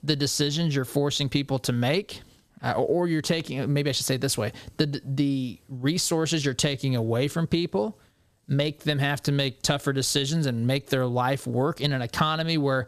the decisions you're forcing people to make or you're taking. Maybe I should say it this way: the the resources you're taking away from people make them have to make tougher decisions and make their life work in an economy where